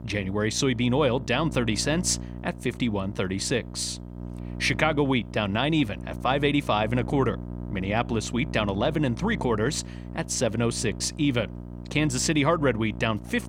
January soybean oil down 30 cents at 51.36. Chicago wheat down 9 even at 585 and a quarter. Minneapolis wheat down 11 and three quarters at 706 even. Kansas City hard red wheat down